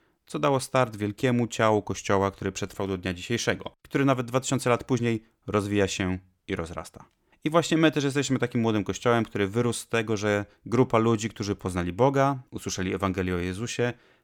co dało start wielkiemu ciału kościoła, który przetrwał do dnia dzisiejszego, który nawet 2000 lat później rozwija się i rozrasta. I właśnie my też jesteśmy takim młodym kościołem, który wyrósł z tego, że grupa ludzi, którzy poznali Boga, usłyszeli Ewangelię o Jezusie,